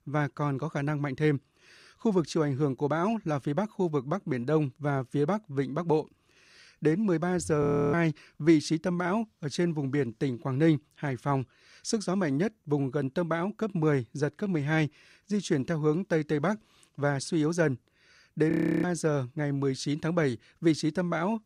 và còn có khả năng mạnh thêm. Khu vực chịu ảnh hưởng của bão là phía bắc khu vực Bắc biển Đông và phía bắc vịnh Bắc Bộ. Đến 13 giờ mai, vị trí tâm bão ở trên vùng biển tỉnh Quảng Ninh, Hải Phòng, sức gió mạnh nhất vùng gần tâm bão cấp 10, giật cấp 12, di chuyển theo hướng tây tây bắc và suy yếu dần. Đến 13 giờ ngày 19 tháng 7, vị trí tâm bão